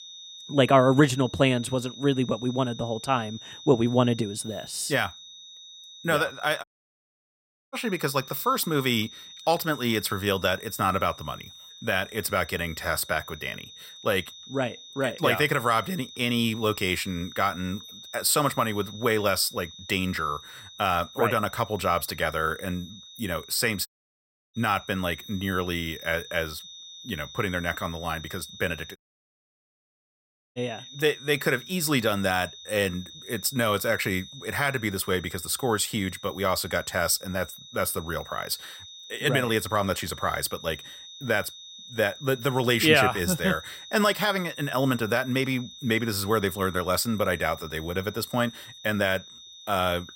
Like our original plans wasn't really what we wanted the whole time. What we want to do is this. Yeah. No, yeah. that, especially because, like, the first movie, ultimately, it's revealed that it's not about the money, that it's about getting Tess back with Danny. Like, right, right. Like, yeah. they could have robbed any, any location, gotten so much money with way less, like, danger, uh, or right. done a couple jobs together. And, you know, same situation, not been, like, nearly as. as you know, putting their neck on the line because Benedict is yeah. They they could have easily done that, and it's no, it's actually it had to be this way because the score is huge. But we also got Tess, and that's that's the real prize. Right. Admittedly, it's a problem that she's a prize, but like that's that the, the relationship yeah. is there, and like having an element of that, and maybe maybe this is where they've learned their lesson. But I doubt that they would have at this point, and that